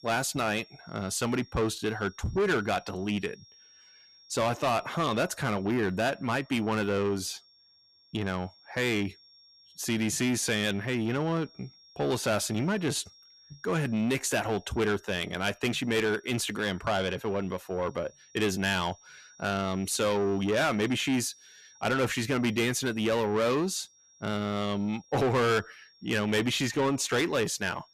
last night. Uh, somebody posted her Twitter got deleted. So I thought, huh, that's kind of weird. That might be one of those, you know, hey. CDC saying, hey, you know what, pole assassin, you might just go ahead and nix that whole Twitter thing. And I think she made her Instagram private if it wasn't before, but it is now. Um, so, yeah, maybe she's, I don't know if she's going to be dancing at the yellow rose um, or, you know, maybe she's going straight lace now,